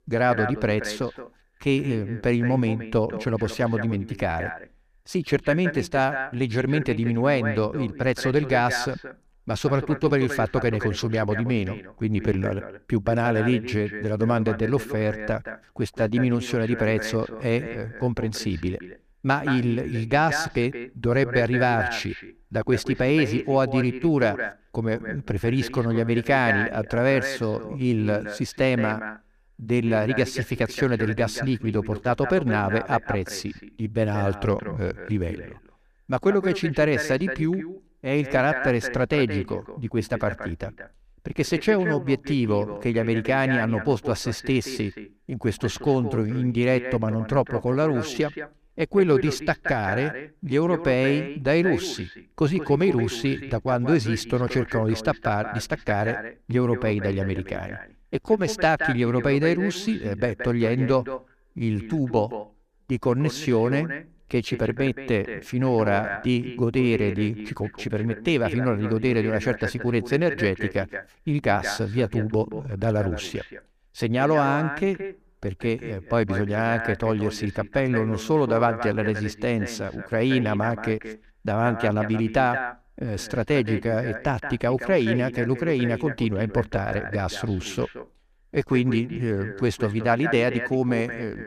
grado di prezzo che per il momento ce lo possiamo dimenticare. Sì, certamente sta leggermente diminuendo il prezzo del gas, ma soprattutto per il fatto che ne consumiamo di meno, quindi per la più banale legge della domanda e dell'offerta questa diminuzione di prezzo è comprensibile, ma il, il gas che dovrebbe arrivarci da questi paesi o addirittura, come preferiscono gli americani, attraverso il sistema della rigassificazione del gas liquido portato per nave a prezzi di ben altro eh, livello. Ma quello che ci interessa di più è il carattere strategico di questa partita, perché se c'è un obiettivo che gli americani hanno posto a se stessi in questo scontro indiretto, ma non troppo con la Russia, è quello di staccare gli europei dai russi così come i russi da quando esistono cercano di staccare gli europei dagli americani. E come stacchi gli europei dai russi? Beh, togliendo il tubo di connessione che ci, permette finora di godere di, ci permetteva finora di godere di una certa sicurezza energetica il gas via tubo dalla Russia. Segnalo anche, perché poi bisogna anche togliersi il cappello non solo davanti alla resistenza ucraina, ma anche davanti all'abilità eh, strategica e tattica ucraina che l'Ucraina continua a importare gas russo e quindi eh, questo vi dà l'idea di come